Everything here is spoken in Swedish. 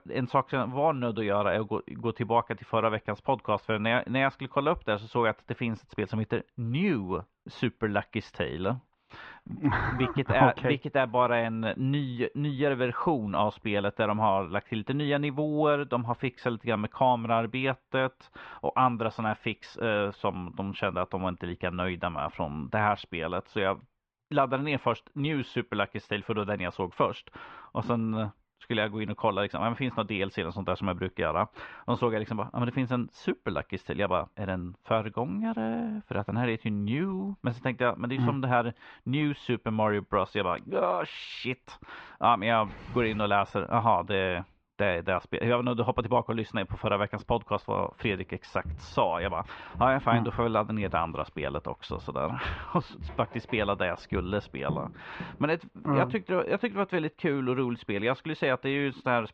en sak som jag var nödd att göra är att gå, gå tillbaka till förra veckans podcast. För när jag, när jag skulle kolla upp det här så såg jag att det finns ett spel som heter New Super Lucky's Tale. Vilket är, okay. vilket är bara en ny, nyare version av spelet där de har lagt till lite nya nivåer, de har fixat lite grann med kameraarbetet och andra sådana här fix eh, som de kände att de var inte lika nöjda med från det här spelet. Så jag laddade ner först New Super Lucky Style för då den jag såg först. och sen skulle jag gå in och kolla, liksom. men det finns det något DLC eller sånt där som jag brukar göra? Och så såg jag, liksom, bara, ja, men det finns en Super till. Jag bara, är den föregångare? För att den här heter ju New. Men så tänkte jag, men det är ju som det här New Super Mario Bros. Jag bara, oh, shit. Ja, men jag går in och läser, Aha, det... Det, det, jag hoppar tillbaka och lyssnar på förra veckans podcast vad Fredrik exakt sa. Jag bara, ja, jag fine, mm. då får jag ladda ner det andra spelet också Så där. Och faktiskt spela det jag skulle spela. Men ett, mm. jag, tyckte det, jag tyckte det var ett väldigt kul och roligt spel. Jag skulle säga att det är ju ett här